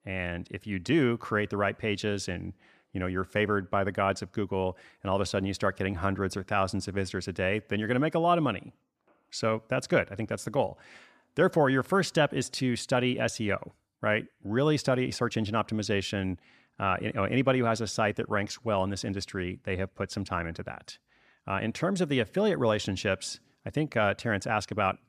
and if you do create the right pages and you know you're favored by the gods of google and all of a sudden you start getting hundreds or thousands of visitors a day then you're going to make a lot of money so that's good i think that's the goal therefore your first step is to study seo right really study search engine optimization uh, you know, anybody who has a site that ranks well in this industry they have put some time into that uh, in terms of the affiliate relationships i think uh, terrence asked about